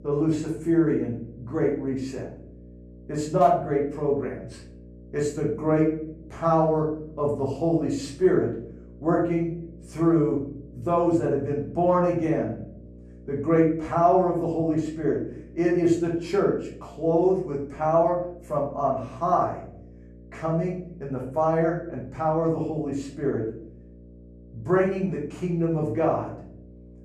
the Luciferian Great Reset. It's not great programs. It's the great power of the Holy Spirit working through those that have been born again. The great power of the Holy Spirit. It is the church clothed with power from on high, coming in the fire and power of the Holy Spirit, bringing the kingdom of God